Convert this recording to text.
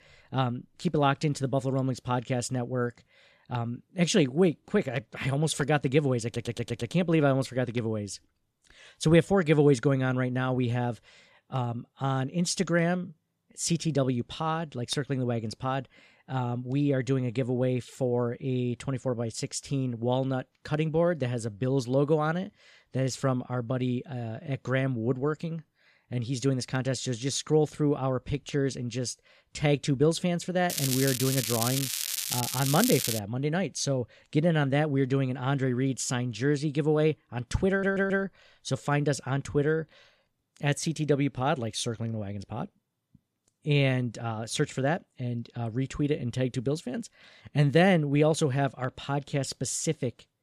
um, keep it locked into the Buffalo Ramblings podcast network. Um, actually, wait, quick, I, I almost forgot the giveaways. I can't believe I almost forgot the giveaways. So we have four giveaways going on right now. We have. Um, on Instagram, CTW Pod, like Circling the Wagons Pod, um, we are doing a giveaway for a 24 by 16 walnut cutting board that has a Bills logo on it. That is from our buddy uh, at Graham Woodworking, and he's doing this contest. So just, just scroll through our pictures and just tag two Bills fans for that, and we are doing a drawing uh, on Monday for that Monday night. So get in on that. We are doing an Andre Reed signed jersey giveaway on Twitter. So find us on Twitter at ctw pod like circling the wagons pod and uh, search for that and uh, retweet it and tag to bills fans and then we also have our podcast specific